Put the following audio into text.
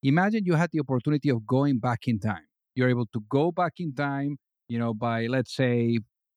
Imagine you had the opportunity of going back in time. You're able to go back in time, you know, by let's say,